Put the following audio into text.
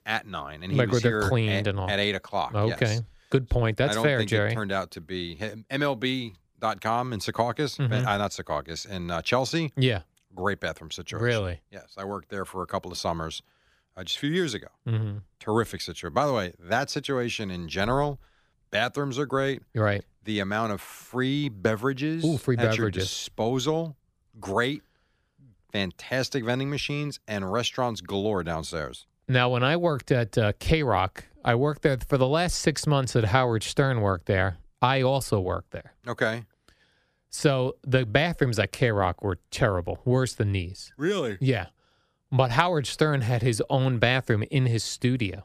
at nine, and he like was here cleaned at, and all. at eight o'clock. Okay, yes. good point. That's I don't fair, think Jerry. It turned out to be MLB.com in Secaucus, mm-hmm. uh, not Secaucus in uh, Chelsea. Yeah, great bathroom situation. Really? Yes, I worked there for a couple of summers, uh, just a few years ago. Mm-hmm. Terrific situation. By the way, that situation in general. Bathrooms are great. You're right. The amount of free beverages Ooh, free at beverages. Your disposal, great. Fantastic vending machines and restaurants galore downstairs. Now, when I worked at uh, K Rock, I worked there for the last six months that Howard Stern worked there. I also worked there. Okay. So the bathrooms at K Rock were terrible, worse than these. Really? Yeah. But Howard Stern had his own bathroom in his studio.